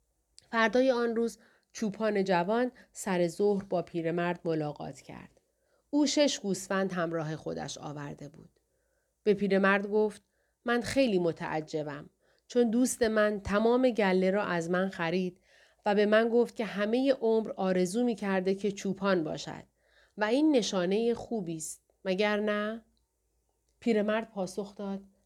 فردای آن روز چوپان جوان سر ظهر با پیرمرد ملاقات کرد او شش گوسفند همراه خودش آورده بود. به پیرمرد گفت من خیلی متعجبم چون دوست من تمام گله را از من خرید و به من گفت که همه عمر آرزو می کرده که چوپان باشد و این نشانه خوبی است مگر نه؟ پیرمرد پاسخ داد